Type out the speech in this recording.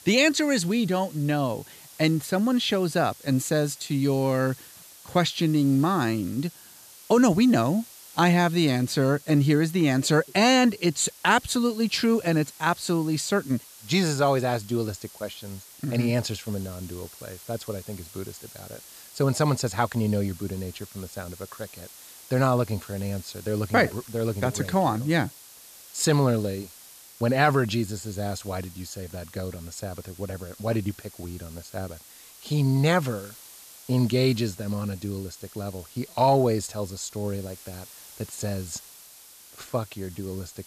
the answer is we don't know and someone shows up and says to your questioning mind Oh no, we know. I have the answer and here is the answer and it's absolutely true and it's absolutely certain. Jesus always asked dualistic questions mm-hmm. and he answers from a non-dual place. That's what I think is Buddhist about it. So when someone says how can you know your buddha nature from the sound of a cricket? They're not looking for an answer. They're looking right. br- they're looking That's a koan, deals. yeah. Similarly, whenever Jesus is asked, why did you save that goat on the Sabbath or whatever? Why did you pick weed on the Sabbath? He never engages them on a dualistic level he always tells a story like that that says fuck your